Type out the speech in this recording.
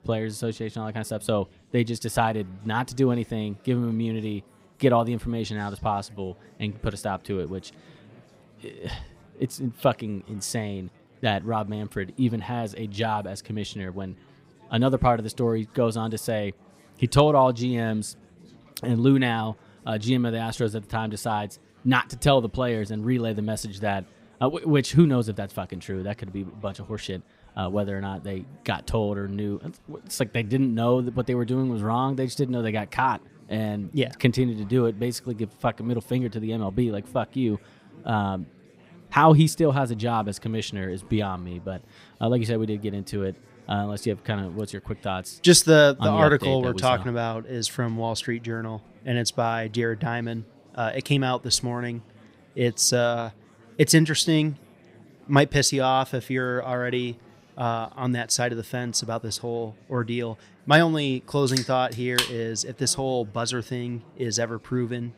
players' association all that kind of stuff. So they just decided not to do anything, give them immunity, get all the information out as possible, and put a stop to it. Which it's fucking insane that Rob Manfred even has a job as commissioner when another part of the story goes on to say he told all GMs and Lou, now uh, GM of the Astros at the time, decides not to tell the players and relay the message that. Uh, which, who knows if that's fucking true? That could be a bunch of horseshit, uh, whether or not they got told or knew. It's like they didn't know that what they were doing was wrong. They just didn't know they got caught and yeah. continued to do it. Basically, give a fucking middle finger to the MLB. Like, fuck you. Um, How he still has a job as commissioner is beyond me. But uh, like you said, we did get into it. Uh, unless you have kind of what's your quick thoughts? Just the, the, the article that we're that we talking saw. about is from Wall Street Journal, and it's by Jared Diamond. Uh, it came out this morning. It's. uh, it's interesting. Might piss you off if you're already uh, on that side of the fence about this whole ordeal. My only closing thought here is, if this whole buzzer thing is ever proven,